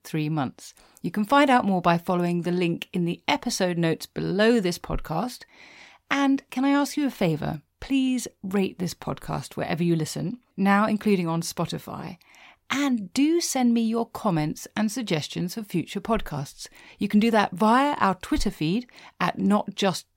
three months you can find out more by following the link in the episode notes below this podcast and can i ask you a favour please rate this podcast wherever you listen now including on spotify and do send me your comments and suggestions for future podcasts you can do that via our twitter feed at not